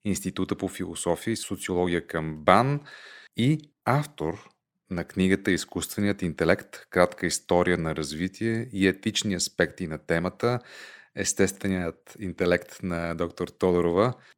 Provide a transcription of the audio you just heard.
Института по философия и социология към БАН и автор на книгата «Изкуственият интелект. Кратка история на развитие и етични аспекти на темата. Естественият интелект на доктор Тодорова».